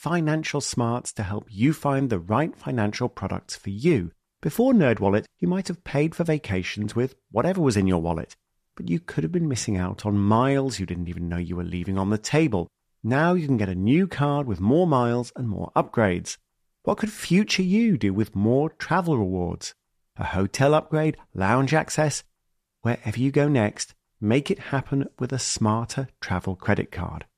financial smarts to help you find the right financial products for you before nerdwallet you might have paid for vacations with whatever was in your wallet. But you could have been missing out on miles you didn't even know you were leaving on the table. Now you can get a new card with more miles and more upgrades. What could future you do with more travel rewards? A hotel upgrade, lounge access, wherever you go next, make it happen with a smarter travel credit card.